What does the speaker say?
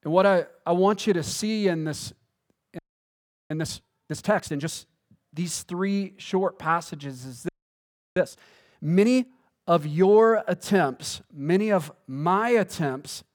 And what I, I want you to see in, this, in this, this text, in just these three short passages, is this. Many of your attempts, many of my attempts